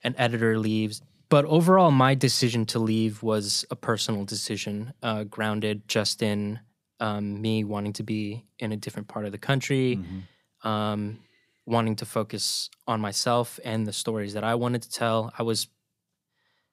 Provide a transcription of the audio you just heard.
an editor leaves. But overall, my decision to leave was a personal decision, uh, grounded just in. Um, me wanting to be in a different part of the country, mm-hmm. um, wanting to focus on myself and the stories that I wanted to tell. I was,